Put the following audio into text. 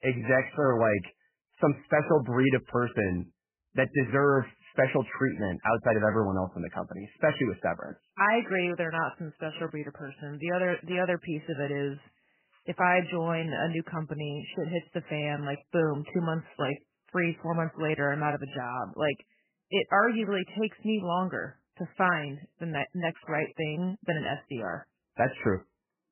execs are like some special breed of person that deserve special treatment outside of everyone else in the company especially with severance i agree they're not some special breed of person the other the other piece of it is if i join a new company shit hits the fan like boom two months like free four months later I'm out of a job. Like it arguably takes me longer to find the ne- next right thing than an SDR. That's true.